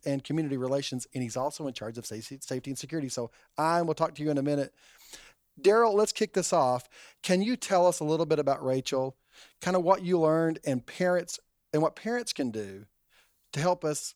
and community relations, and he's also in charge of safety and security. So I will talk to you in a minute daryl let's kick this off can you tell us a little bit about rachel kind of what you learned and parents and what parents can do to help us